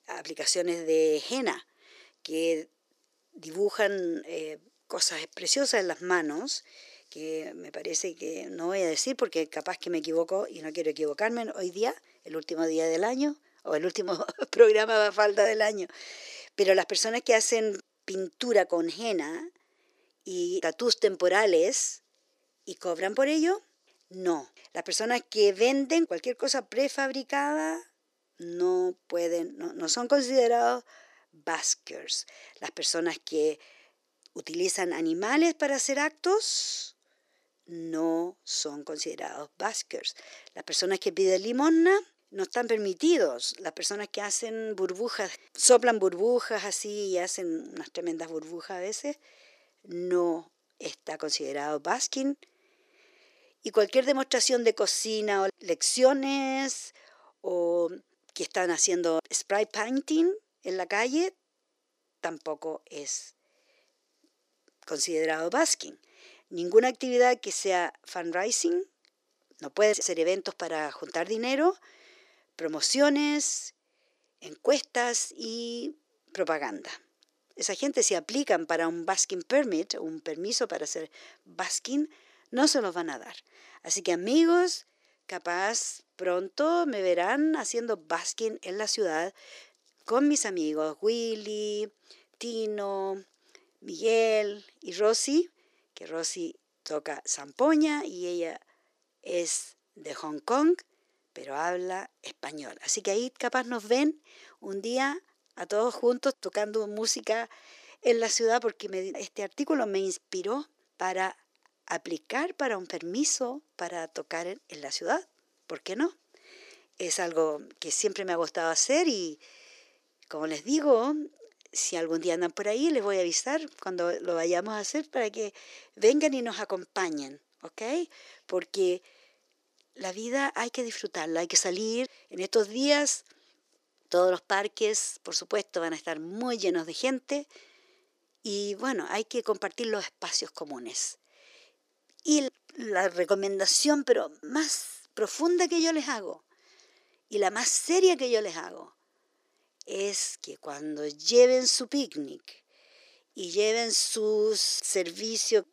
aplicaciones de henna que dibujan eh, cosas preciosas en las manos que me parece que no voy a decir porque capaz que me equivoco y no quiero equivocarme hoy día el último día del año o el último programa de falta del año pero las personas que hacen pintura con henna y tatuajes temporales y cobran por ello no las personas que venden cualquier cosa prefabricada no, pueden, no, no son considerados baskers. Las personas que utilizan animales para hacer actos no son considerados baskers. Las personas que piden limosna no están permitidos. Las personas que hacen burbujas, soplan burbujas así y hacen unas tremendas burbujas a veces, no está considerado basking. Y cualquier demostración de cocina o lecciones o que están haciendo sprite painting en la calle, tampoco es considerado basking. Ninguna actividad que sea fundraising, no puede ser eventos para juntar dinero, promociones, encuestas y propaganda. Esa gente si aplican para un basking permit, un permiso para hacer basking, no se los van a dar. Así que amigos, capaz pronto me verán haciendo basking en la ciudad con mis amigos Willy, Tino, Miguel y Rosy, que Rosy toca zampoña y ella es de Hong Kong, pero habla español. Así que ahí capaz nos ven un día a todos juntos tocando música en la ciudad, porque me, este artículo me inspiró para aplicar para un permiso para tocar en la ciudad, ¿por qué no? Es algo que siempre me ha gustado hacer y como les digo, si algún día andan por ahí, les voy a avisar cuando lo vayamos a hacer para que vengan y nos acompañen, ¿ok? Porque la vida hay que disfrutarla, hay que salir. En estos días todos los parques, por supuesto, van a estar muy llenos de gente y bueno, hay que compartir los espacios comunes. Y la recomendación, pero más profunda que yo les hago, y la más seria que yo les hago, es que cuando lleven su picnic y lleven sus servicios